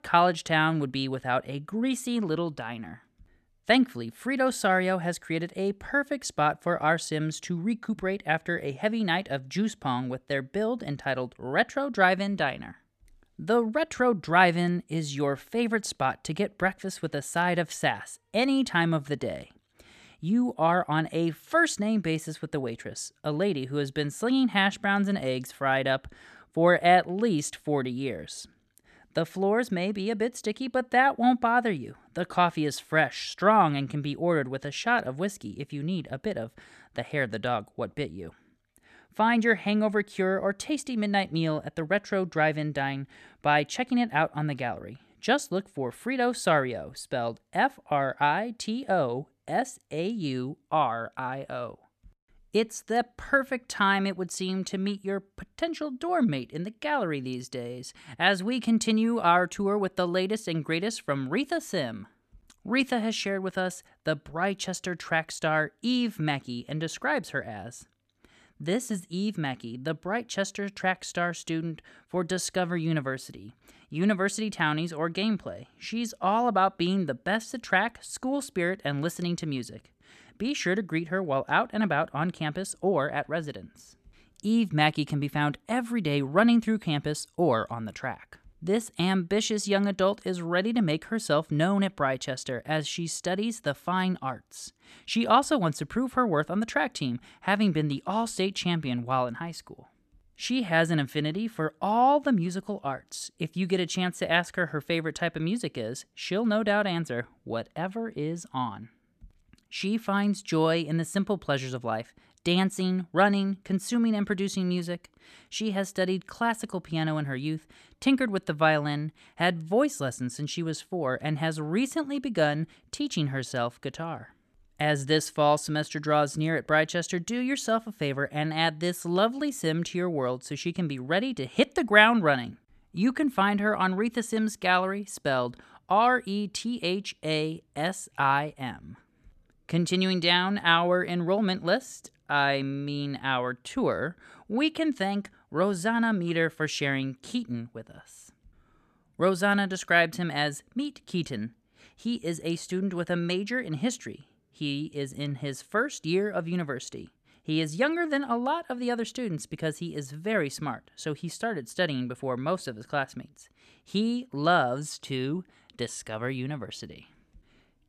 college town would be without a greasy little diner? Thankfully, Frito Sario has created a perfect spot for our Sims to recuperate after a heavy night of juice pong with their build entitled Retro Drive In Diner. The Retro Drive In is your favorite spot to get breakfast with a side of sass any time of the day. You are on a first name basis with the waitress, a lady who has been slinging hash browns and eggs fried up for at least 40 years. The floors may be a bit sticky, but that won't bother you. The coffee is fresh, strong, and can be ordered with a shot of whiskey if you need a bit of the hair of the dog, what bit you. Find your hangover cure or tasty midnight meal at the Retro Drive In Dine by checking it out on the gallery. Just look for Frito Sario, spelled F R I T O S A U R I O. It's the perfect time it would seem to meet your potential doormate in the gallery these days, as we continue our tour with the latest and greatest from Ritha Sim. Ritha has shared with us the Brightchester track star Eve Mackey and describes her as. This is Eve Mackey, the Brightchester Track Star student for Discover University. University Townies or gameplay. She's all about being the best at track, school spirit, and listening to music. Be sure to greet her while out and about on campus or at residence. Eve Mackey can be found every day running through campus or on the track. This ambitious young adult is ready to make herself known at Brychester as she studies the fine arts. She also wants to prove her worth on the track team, having been the all state champion while in high school. She has an affinity for all the musical arts. If you get a chance to ask her her favorite type of music is, she'll no doubt answer, whatever is on. She finds joy in the simple pleasures of life, dancing, running, consuming and producing music. She has studied classical piano in her youth, tinkered with the violin, had voice lessons since she was four, and has recently begun teaching herself guitar. As this fall semester draws near at Brychester, do yourself a favor and add this lovely Sim to your world so she can be ready to hit the ground running. You can find her on Retha Sim's Gallery spelled R-E-T-H-A-S-I-M. Continuing down our enrollment list, I mean our tour, we can thank Rosanna Meter for sharing Keaton with us. Rosanna describes him as Meet Keaton. He is a student with a major in history. He is in his first year of university. He is younger than a lot of the other students because he is very smart, so he started studying before most of his classmates. He loves to discover university.